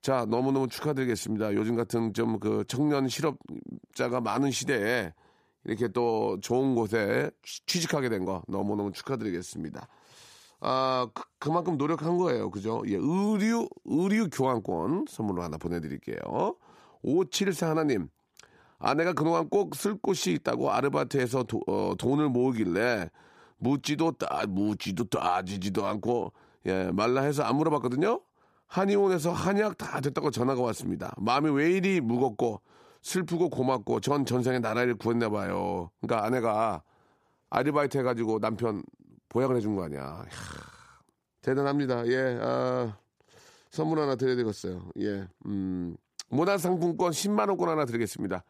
너무너무 축하드리겠습니다 요즘 같은 좀그 청년 실업자가 많은 시대에 이렇게 또 좋은 곳에 취직하게 된거 너무너무 축하드리겠습니다 아 그, 그만큼 노력한 거예요 그죠 예 의류 의류 교환권 선물로 하나 보내드릴게요 오칠사 하나님 아 내가 그동안 꼭쓸 곳이 있다고 아르바트에서 어, 돈을 모으길래 묻지도 따 묻지도 따지지도 않고 예 말라 해서 안 물어봤거든요 한의원에서 한약 다 됐다고 전화가 왔습니다 마음이 왜 이리 무겁고 슬프고 고맙고 전 전생에 나라를 구했나 봐요 그러니까 아내가 아르바이트 해 가지고 남편 보약을 해준 거 아니야 대단합니다 예 아~ 선물 하나 드려야 되겠어요 예 음~ 모던상품권 (10만 원권) 하나 드리겠습니다